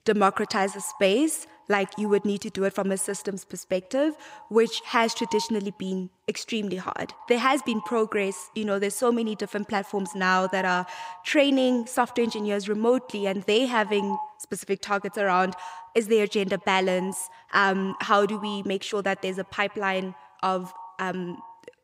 democratize a space, like you would need to do it from a systems perspective, which has traditionally been extremely hard. There has been progress. You know, there's so many different platforms now that are training software engineers remotely and they having specific targets around is there a gender balance? Um, how do we make sure that there's a pipeline of, um,